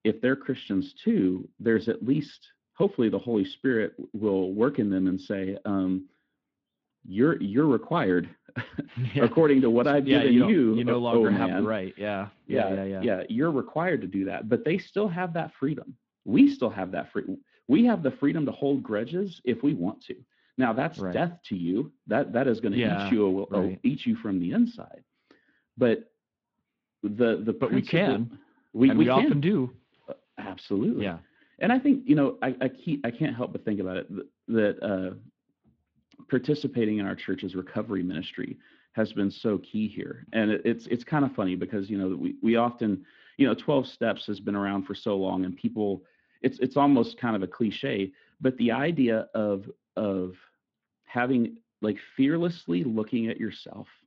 if they're Christians too, there's at least hopefully the Holy Spirit w- will work in them and say, um, "You're you're required yeah. according to what I've yeah, given you, you." You no oh longer man, have the right. Yeah. Yeah, yeah, yeah, yeah, yeah. You're required to do that, but they still have that freedom. We still have that freedom. We have the freedom to hold grudges if we want to. Now, that's right. death to you. That that is going to yeah, eat you. will right. Eat you from the inside. But the the but principle. we can we and we, we can. often do uh, absolutely yeah and i think you know i i, keep, I can't help but think about it th- that uh participating in our church's recovery ministry has been so key here and it, it's it's kind of funny because you know we we often you know 12 steps has been around for so long and people it's it's almost kind of a cliche but the idea of of having like fearlessly looking at yourself